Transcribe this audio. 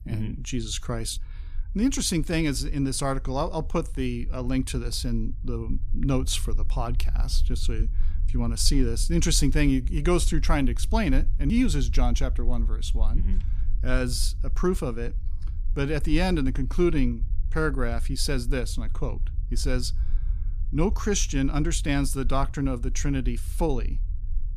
and Jesus Christ. And the interesting thing is in this article, I'll, I'll put a link to this in the notes for the podcast, just so you, if you want to see this. The interesting thing, he goes through trying to explain it, and he uses John chapter 1, verse 1 mm-hmm. as a proof of it. But at the end, in the concluding paragraph, he says this, and I quote, he says, No Christian understands the doctrine of the Trinity fully.